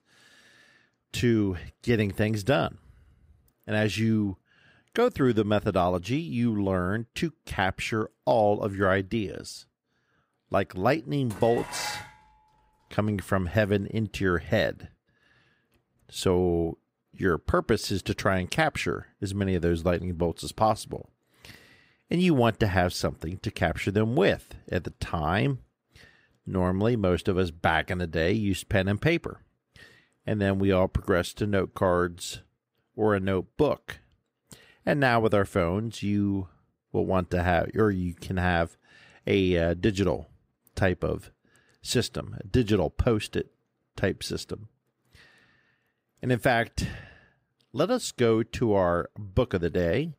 to getting things done. And as you Go through the methodology you learn to capture all of your ideas like lightning bolts coming from heaven into your head. So, your purpose is to try and capture as many of those lightning bolts as possible. And you want to have something to capture them with. At the time, normally most of us back in the day used pen and paper. And then we all progressed to note cards or a notebook. And now, with our phones, you will want to have, or you can have a a digital type of system, a digital post it type system. And in fact, let us go to our book of the day,